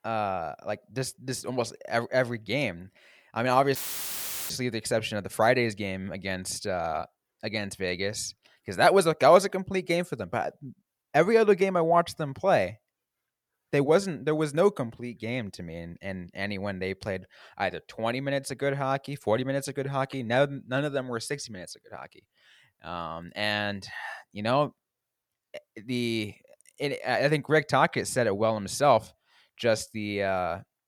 like this this almost every, every game. I mean, obviously the exception of the Friday's game against uh, against Vegas because that was like that was a complete game for them. But every other game I watched them play. They wasn't. There was no complete game to me, and any when they played either twenty minutes of good hockey, forty minutes of good hockey. none, none of them were sixty minutes of good hockey. Um And you know, the it, I think Greg Tockett said it well himself. Just the uh uh